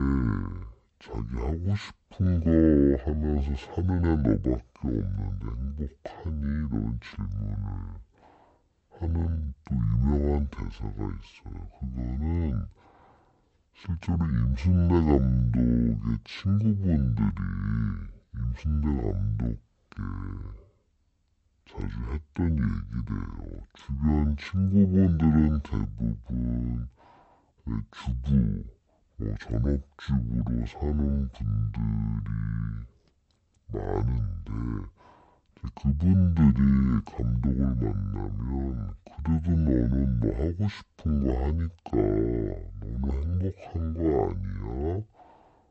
자기 하고 싶은 거 하면서 사는 애 너밖에 없는데 행복하니 이런 질문을 하는 또 유명한 대사가 있어요. 그거는 실제로 임순내 감독의 친구분들이 임순내 감독께 자주 했던 얘기래요. 주변 친구분들은 대부분 주부, 뭐 전업주부로 사는 분들이 많은데 그분들이 감독을 만나면 그래도 너는 너 하고 싶은 거 하니까 너는 행복한 거 아니야?